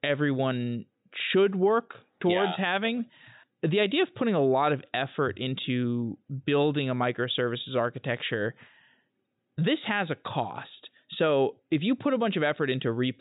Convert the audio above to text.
everyone should work towards yeah. having the idea of putting a lot of effort into building a microservices architecture this has a cost so, if you put a bunch of effort into